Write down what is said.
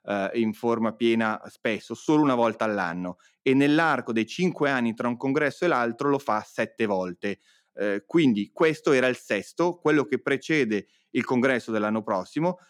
eh, in forma piena spesso solo una volta all'anno e nell'arco dei cinque anni tra un congresso e l'altro lo fa sette volte eh, quindi questo era il sesto quello che precede il congresso dell'anno prossimo